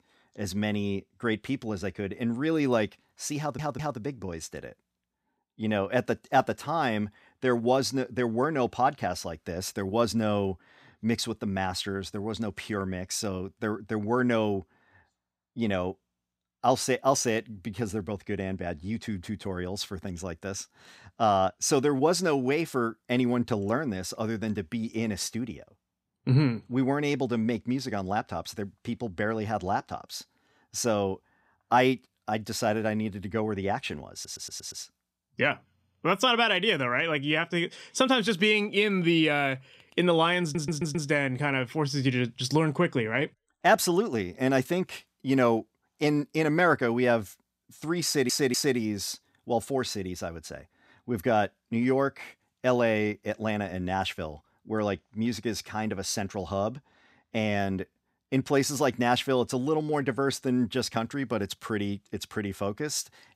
as many great people as I could, and really like see how the big boys did it. You know, at the at the time there was no, there were no podcasts like this. There was no mix with the masters. There was no pure mix. So there there were no, you know, I'll say I'll say it because they're both good and bad. YouTube tutorials for things like this. Uh, so there was no way for anyone to learn this other than to be in a studio. Mm-hmm. We weren't able to make music on laptops. There, people barely had laptops. So, I I decided I needed to go where the action was. Yeah, well, that's not a bad idea though, right? Like you have to sometimes just being in the uh, in the lion's den kind of forces you to just learn quickly, right? Absolutely. And I think you know, in in America, we have three cities, well, four cities, I would say. We've got New York, L.A., Atlanta, and Nashville, where like music is kind of a central hub. And in places like Nashville, it's a little more diverse than just country, but it's pretty, it's pretty focused